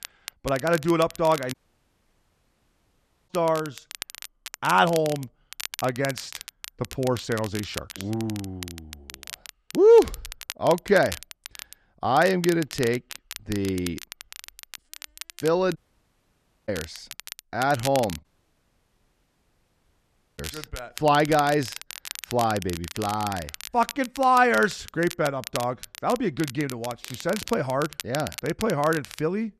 but I got to do it up dog. I Stars at home against the poor San Jose Sharks. Ooh. Ooh. Okay. I am going to take the Philadelphia Flyers at home. Senators. Good bet. Fly guys. Fly baby. Fly. Fucking Flyers, great bet up, dog. That'll be a good game to watch. Two cents, play hard. Yeah, they play hard in Philly.